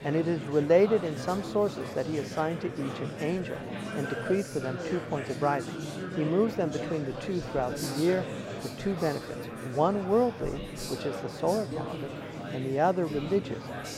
and it is related in some sources that he assigned to each an angel and decreed for them two points of rising. He moves them between the two throughout the year for two benefits one worldly, which is the solar calendar, and the other religious,